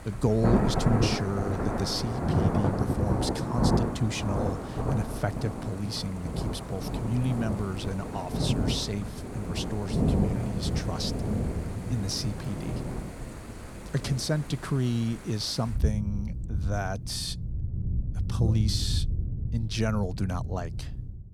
The goal is to ensure that the CPD reforms constitutional and effective policing that keeps both community members and officers safe and restores the community's trust in the CPD. A consent decree is something that the police in general do not like,